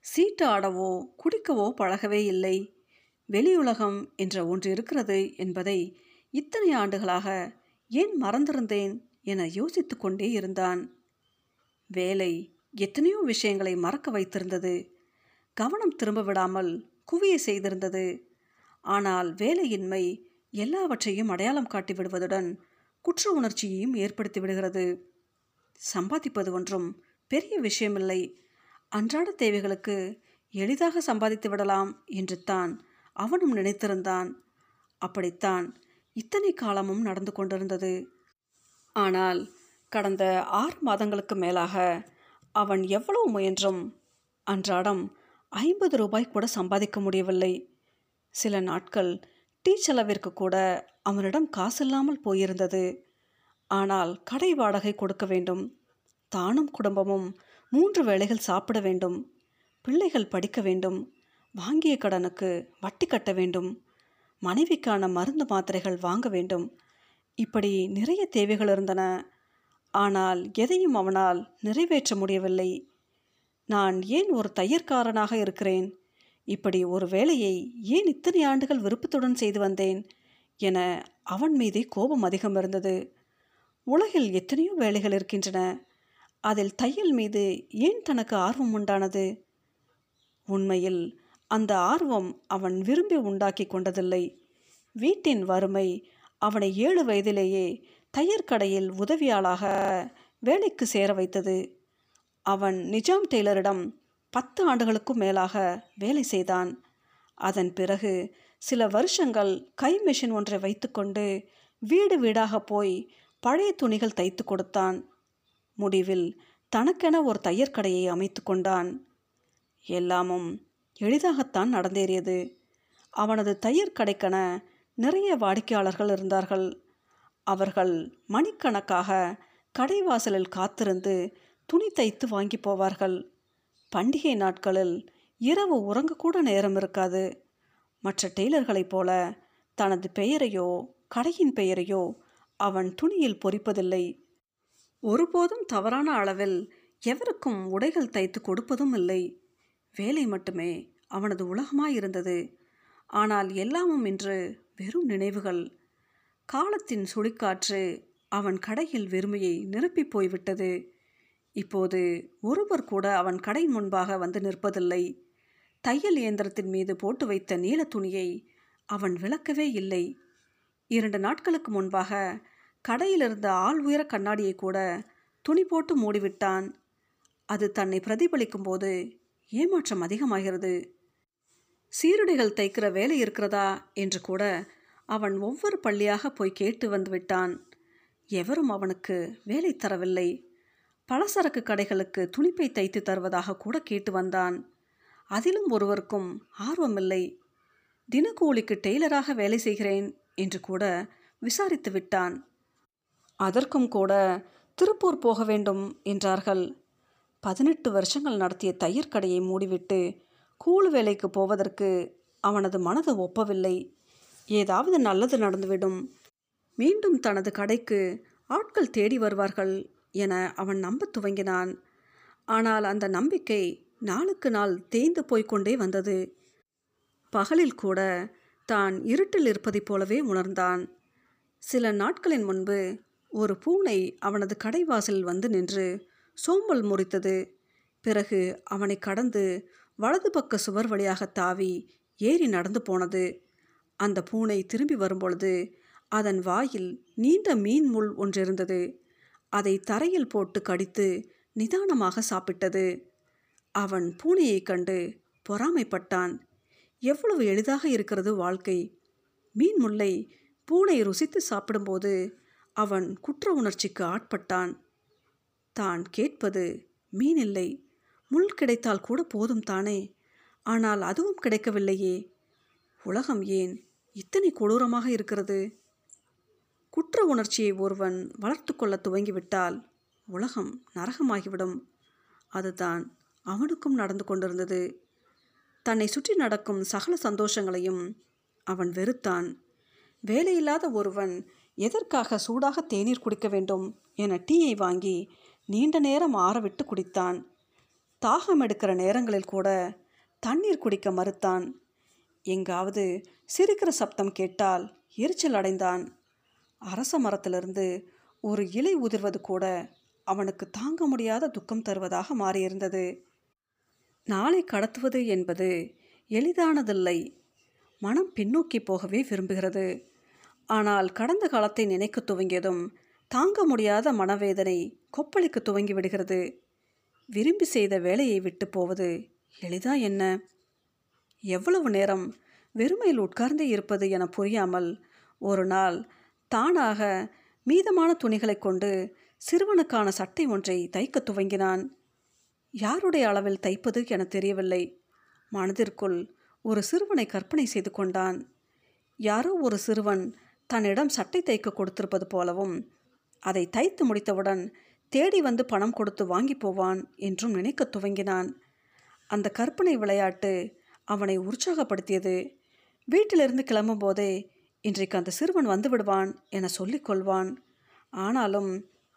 சீட்டு ஆடவோ குடிக்கவோ பழகவே இல்லை வெளியுலகம் என்ற ஒன்று இருக்கிறது என்பதை இத்தனை ஆண்டுகளாக ஏன் மறந்திருந்தேன் என யோசித்து கொண்டே இருந்தான் வேலை எத்தனையோ விஷயங்களை மறக்க வைத்திருந்தது கவனம் திரும்ப விடாமல் குவிய செய்திருந்தது ஆனால் வேலையின்மை எல்லாவற்றையும் அடையாளம் காட்டி விடுவதுடன் குற்ற உணர்ச்சியையும் ஏற்படுத்தி விடுகிறது சம்பாதிப்பது ஒன்றும் பெரிய விஷயமில்லை அன்றாட தேவைகளுக்கு எளிதாக சம்பாதித்து விடலாம் என்று தான் அவனும் நினைத்திருந்தான் அப்படித்தான் இத்தனை காலமும் நடந்து கொண்டிருந்தது ஆனால் கடந்த ஆறு மாதங்களுக்கு மேலாக அவன் எவ்வளவு முயன்றும் அன்றாடம் ஐம்பது கூட சம்பாதிக்க முடியவில்லை சில நாட்கள் டீ செலவிற்கு கூட அவனிடம் காசு இல்லாமல் போயிருந்தது ஆனால் கடை வாடகை கொடுக்க வேண்டும் தானும் குடும்பமும் மூன்று வேளைகள் சாப்பிட வேண்டும் பிள்ளைகள் படிக்க வேண்டும் வாங்கிய கடனுக்கு வட்டி கட்ட வேண்டும் மனைவிக்கான மருந்து மாத்திரைகள் வாங்க வேண்டும் இப்படி நிறைய தேவைகள் இருந்தன ஆனால் எதையும் அவனால் நிறைவேற்ற முடியவில்லை நான் ஏன் ஒரு தையற்காரனாக இருக்கிறேன் இப்படி ஒரு வேலையை ஏன் இத்தனை ஆண்டுகள் விருப்பத்துடன் செய்து வந்தேன் என அவன் மீது கோபம் அதிகம் இருந்தது உலகில் எத்தனையோ வேலைகள் இருக்கின்றன அதில் தையல் மீது ஏன் தனக்கு ஆர்வம் உண்டானது உண்மையில் அந்த ஆர்வம் அவன் விரும்பி உண்டாக்கி கொண்டதில்லை வீட்டின் வறுமை அவனை ஏழு வயதிலேயே தையர்க்கடையில் உதவியாளாக வேலைக்கு சேர வைத்தது அவன் நிஜாம் டெய்லரிடம் பத்து ஆண்டுகளுக்கும் மேலாக வேலை செய்தான் அதன் பிறகு சில வருஷங்கள் கை மெஷின் ஒன்றை வைத்து கொண்டு வீடு வீடாக போய் பழைய துணிகள் தைத்துக் கொடுத்தான் முடிவில் தனக்கென ஒரு கடையை அமைத்து கொண்டான் எல்லாமும் எளிதாகத்தான் நடந்தேறியது அவனது கடைக்கென நிறைய வாடிக்கையாளர்கள் இருந்தார்கள் அவர்கள் மணிக்கணக்காக கடைவாசலில் காத்திருந்து துணி தைத்து வாங்கி போவார்கள் பண்டிகை நாட்களில் இரவு உறங்கக்கூட கூட நேரம் இருக்காது மற்ற டெய்லர்களைப் போல தனது பெயரையோ கடையின் பெயரையோ அவன் துணியில் பொறிப்பதில்லை ஒருபோதும் தவறான அளவில் எவருக்கும் உடைகள் தைத்து கொடுப்பதும் இல்லை வேலை மட்டுமே அவனது உலகமாயிருந்தது ஆனால் எல்லாமும் இன்று வெறும் நினைவுகள் காலத்தின் சுழிக்காற்று அவன் கடையில் வெறுமையை நிரப்பிப் போய்விட்டது இப்போது ஒருவர் கூட அவன் கடை முன்பாக வந்து நிற்பதில்லை தையல் இயந்திரத்தின் மீது போட்டு வைத்த நீல துணியை அவன் விளக்கவே இல்லை இரண்டு நாட்களுக்கு முன்பாக கடையிலிருந்த ஆள் உயர கண்ணாடியை கூட துணி போட்டு மூடிவிட்டான் அது தன்னை பிரதிபலிக்கும் போது ஏமாற்றம் அதிகமாகிறது சீருடைகள் தைக்கிற வேலை இருக்கிறதா என்று கூட அவன் ஒவ்வொரு பள்ளியாக போய் கேட்டு வந்துவிட்டான் எவரும் அவனுக்கு வேலை தரவில்லை பலசரக்கு கடைகளுக்கு துணிப்பை தைத்து தருவதாக கூட கேட்டு வந்தான் அதிலும் ஒருவருக்கும் ஆர்வமில்லை தினக்கூலிக்கு டெய்லராக வேலை செய்கிறேன் என்று கூட விசாரித்து விட்டான் அதற்கும் கூட திருப்பூர் போக வேண்டும் என்றார்கள் பதினெட்டு வருஷங்கள் நடத்திய தையர் கடையை மூடிவிட்டு கூழ் வேலைக்கு போவதற்கு அவனது மனது ஒப்பவில்லை ஏதாவது நல்லது நடந்துவிடும் மீண்டும் தனது கடைக்கு ஆட்கள் தேடி வருவார்கள் என அவன் நம்ப துவங்கினான் ஆனால் அந்த நம்பிக்கை நாளுக்கு நாள் தேய்ந்து போய்கொண்டே வந்தது பகலில் கூட தான் இருட்டில் இருப்பதைப் போலவே உணர்ந்தான் சில நாட்களின் முன்பு ஒரு பூனை அவனது கடைவாசலில் வந்து நின்று சோம்பல் முறித்தது பிறகு அவனை கடந்து வலது பக்க சுவர் வழியாக தாவி ஏறி நடந்து போனது அந்த பூனை திரும்பி வரும்பொழுது அதன் வாயில் நீண்ட மீன்முள் ஒன்றிருந்தது அதை தரையில் போட்டு கடித்து நிதானமாக சாப்பிட்டது அவன் பூனையைக் கண்டு பொறாமைப்பட்டான் எவ்வளவு எளிதாக இருக்கிறது வாழ்க்கை மீன் முல்லை பூனை ருசித்து சாப்பிடும்போது அவன் குற்ற உணர்ச்சிக்கு ஆட்பட்டான் தான் கேட்பது இல்லை முள் கிடைத்தால் கூட போதும் தானே ஆனால் அதுவும் கிடைக்கவில்லையே உலகம் ஏன் இத்தனை கொடூரமாக இருக்கிறது குற்ற உணர்ச்சியை ஒருவன் வளர்த்து கொள்ள துவங்கிவிட்டால் உலகம் நரகமாகிவிடும் அதுதான் அவனுக்கும் நடந்து கொண்டிருந்தது தன்னை சுற்றி நடக்கும் சகல சந்தோஷங்களையும் அவன் வெறுத்தான் வேலையில்லாத ஒருவன் எதற்காக சூடாக தேநீர் குடிக்க வேண்டும் என டீயை வாங்கி நீண்ட நேரம் ஆறவிட்டு குடித்தான் தாகம் எடுக்கிற நேரங்களில் கூட தண்ணீர் குடிக்க மறுத்தான் எங்காவது சிரிக்கிற சப்தம் கேட்டால் எரிச்சல் அடைந்தான் அரச மரத்திலிருந்து ஒரு இலை உதிர்வது கூட அவனுக்கு தாங்க முடியாத துக்கம் தருவதாக மாறியிருந்தது நாளை கடத்துவது என்பது எளிதானதில்லை மனம் பின்னோக்கி போகவே விரும்புகிறது ஆனால் கடந்த காலத்தை நினைக்க துவங்கியதும் தாங்க முடியாத மனவேதனை கொப்பளிக்கு துவங்கிவிடுகிறது விரும்பி செய்த வேலையை விட்டு போவது எளிதா என்ன எவ்வளவு நேரம் வெறுமையில் உட்கார்ந்தே இருப்பது என புரியாமல் ஒரு நாள் தானாக மீதமான துணிகளை கொண்டு சிறுவனுக்கான சட்டை ஒன்றை தைக்கத் துவங்கினான் யாருடைய அளவில் தைப்பது என தெரியவில்லை மனதிற்குள் ஒரு சிறுவனை கற்பனை செய்து கொண்டான் யாரோ ஒரு சிறுவன் தன்னிடம் சட்டை தைக்க கொடுத்திருப்பது போலவும் அதை தைத்து முடித்தவுடன் தேடி வந்து பணம் கொடுத்து வாங்கி போவான் என்றும் நினைக்க துவங்கினான் அந்த கற்பனை விளையாட்டு அவனை உற்சாகப்படுத்தியது வீட்டிலிருந்து கிளம்பும்போதே இன்றைக்கு அந்த சிறுவன் விடுவான் என கொள்வான் ஆனாலும்